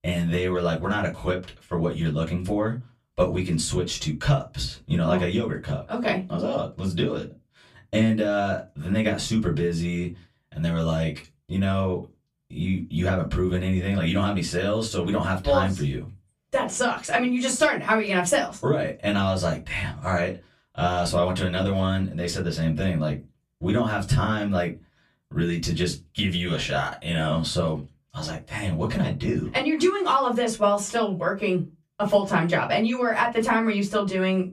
And they were like, We're not equipped for what you're looking for, but we can switch to cups, you know, oh. like a yogurt cup. Okay. I was like, oh, Let's do it. And uh, then they got super busy and they were like, You know, you, you haven't proven anything. Like you don't have any sales. So we don't have time well, for you that sucks i mean you just started how are you gonna have sales right and i was like damn all right uh, so i went to another one and they said the same thing like we don't have time like really to just give you a shot you know so i was like dang what can i do and you're doing all of this while still working a full-time job and you were at the time were you still doing